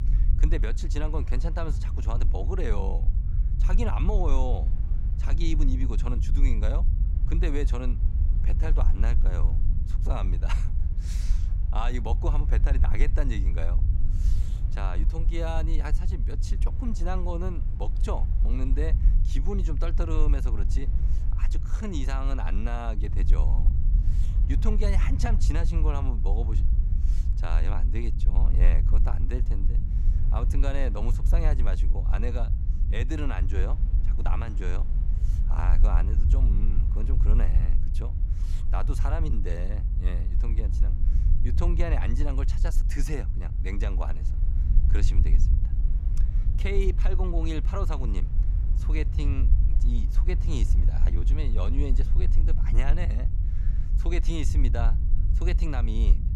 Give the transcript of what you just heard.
근데 며칠 지난 건 괜찮다면서 자꾸 저한테 먹으래요. 자기는 안 먹어요. 자기 입은 입이고 저는 주둥인가요? 이 근데 왜 저는 배탈도 안 날까요? 속상합니다. 아, 이거 먹고 하면 배탈이 나겠다는 얘기인가요? 자 유통기한이 사실 며칠 조금 지난 거는 먹죠 먹는데 기분이 좀 떨떠름해서 그렇지 아주 큰 이상은 안 나게 되죠 유통기한이 한참 지나신 걸 한번 먹어보시 자 이거 안 되겠죠 예 그것도 안될 텐데 아무튼 간에 너무 속상해 하지 마시고 아내가 애들은 안 줘요 자꾸 나만 줘요. 아, 그거 안에도 좀, 그건 좀 그러네. 그렇죠 나도 사람인데, 예, 유통기한 지난, 유통기한에 안 지난 걸 찾아서 드세요. 그냥 냉장고 안에서. 그러시면 되겠습니다. K8001 8549님, 소개팅, 이, 소개팅이 있습니다. 아, 요즘에 연휴에 이제 소개팅들 많이 하네. 소개팅이 있습니다. 소개팅남이